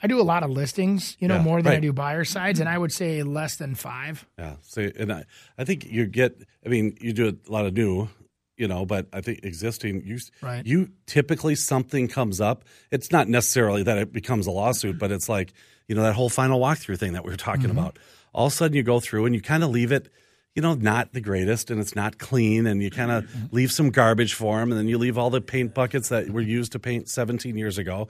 I do a lot of listings, you know, yeah, more than right. I do buyer sides, and I would say less than five. Yeah. See, so, and I, I think you get, I mean, you do a lot of new. You know, but I think existing you. Right. You typically something comes up. It's not necessarily that it becomes a lawsuit, but it's like you know that whole final walkthrough thing that we were talking mm-hmm. about. All of a sudden, you go through and you kind of leave it, you know, not the greatest, and it's not clean, and you kind of mm-hmm. leave some garbage for them, and then you leave all the paint buckets that were used to paint 17 years ago,